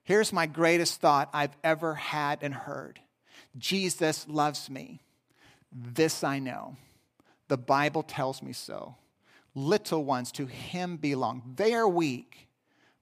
Here's my greatest thought I've ever had and heard Jesus loves me. This I know. The Bible tells me so. Little ones to him belong. They are weak,